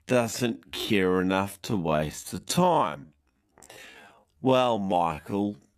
doesn't care enough to waste the time. Well, Michael,